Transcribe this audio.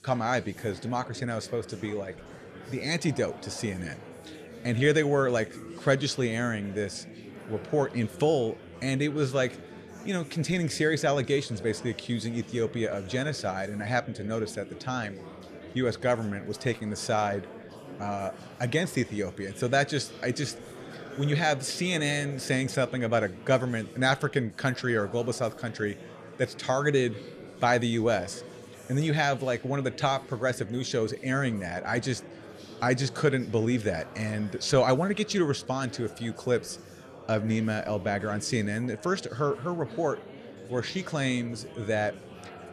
caught my eye because Democracy Now! was supposed to be, like, the antidote to CNN. And here they were, like, credulously airing this report in full, and it was, like, you know, containing serious allegations, basically accusing Ethiopia of genocide. And I happened to notice at the time the U.S. government was taking the side uh, against Ethiopia. And so that just—I just—, I just when you have CNN saying something about a government, an African country or a global South country that's targeted by the US, and then you have like one of the top progressive news shows airing that, I just I just couldn't believe that. And so I want to get you to respond to a few clips of Nima El Bagger on CNN. At first, her, her report, where she claims that